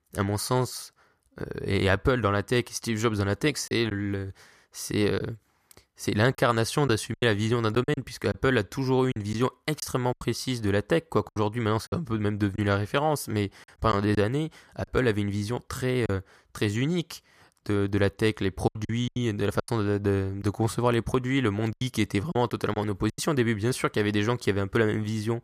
à mon sens euh, et Apple dans la tech Steve Jobs dans la tech, c'est, le, c'est euh, c'est l'incarnation d'assumer la vision d'un domaine, puisque Apple a toujours eu une vision extrêmement précise de la tech, quoique aujourd'hui maintenant c'est un peu même devenu la référence, mais pendant des années, Apple avait une vision très, euh, très unique de, de la tech, les produits, de la façon de, de, de concevoir les produits. Le monde geek était vraiment totalement en opposition. Au début, bien sûr, qu'il y avait des gens qui avaient un peu la même vision,